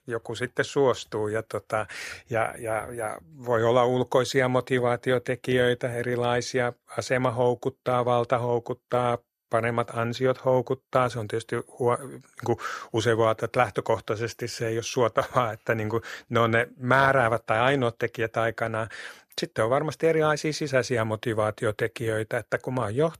joku sitten suostuu. Ja tota, ja, ja, ja voi olla ulkoisia motivaatiotekijöitä, erilaisia. Asema houkuttaa, valta houkuttaa, paremmat ansiot houkuttaa. Se on tietysti usein vaat, että lähtökohtaisesti se ei ole suotavaa, että ne on ne määräävät tai ainoat tekijät aikanaan. Sitten on varmasti erilaisia sisäisiä motivaatiotekijöitä, että kun mä oon